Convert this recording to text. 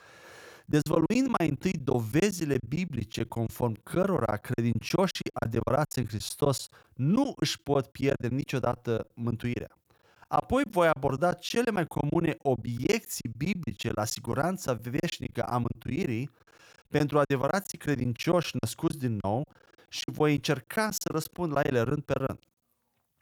dezvăluind mai întâi dovezile biblice conform cărora credincioșii adevărați în Hristos nu își pot pierde niciodată mântuirea. Apoi voi aborda cele mai comune obiecții biblice la siguranța veșnică a mântuirii pentru adevărații credincioși născuți din nou și voi încerca să răspund la ele rând pe rând.